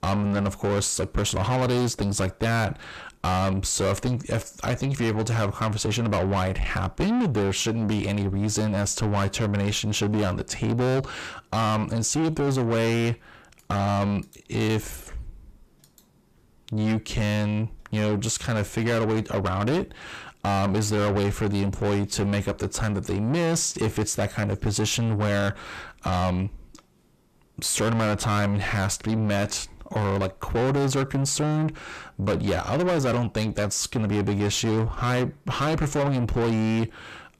and then of course like personal holidays things like that um, so I think if, I think if you're able to have a conversation about why it happened, there shouldn't be any reason as to why termination should be on the table um, and see if there's a way um, if you can you know just kind of figure out a way around it. Um, is there a way for the employee to make up the time that they missed if it's that kind of position where um, a certain amount of time has to be met or like quotas are concerned? But yeah, otherwise I don't think that's going to be a big issue. High high performing employee,